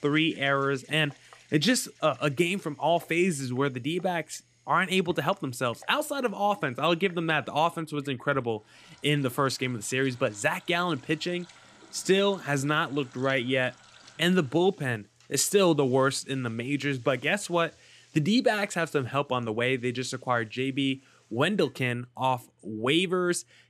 three errors, and it's just a, a game from all phases where the D backs aren't able to help themselves outside of offense. I'll give them that. The offense was incredible in the first game of the series, but Zach Gallon pitching. Still has not looked right yet, and the bullpen is still the worst in the majors. But guess what? The D backs have some help on the way. They just acquired JB Wendelkin off waivers.